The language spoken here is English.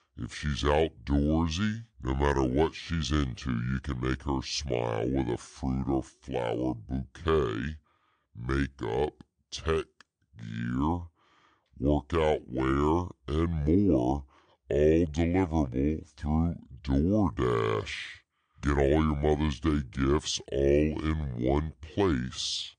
if she's outdoorsy, no matter what she's into, you can make her smile with a fruit or flower bouquet, makeup, tech gear, workout wear, and more, all deliverable through DoorDash. Get all your Mother's Day gifts all in one place